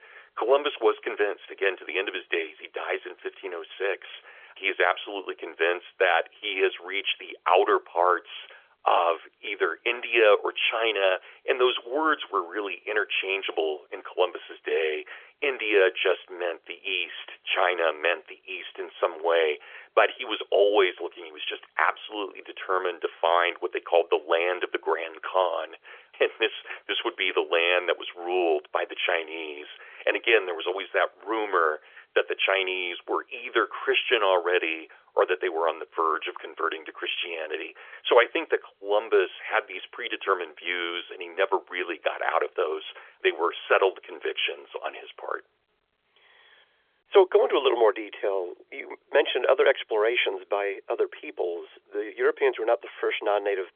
Columbus was convinced again to the end of his days. He dies in 1506. He is absolutely convinced that he has reached the outer parts of either India or China. And those words were really interchangeable in Columbus's day. India just meant the East. China meant the East in some way. But he was always looking. He was just absolutely determined to find what they called the land of the Grand Khan. And this, this would be the land that was ruled by the Chinese. And again, there was always that rumor that the Chinese were either Christian already or that they were on the verge of converting to Christianity. So I think that Columbus had these predetermined views and he never really got out of those. They were settled convictions on his part. So go into a little more detail. You mentioned other explorations by other peoples. The Europeans were not the first non native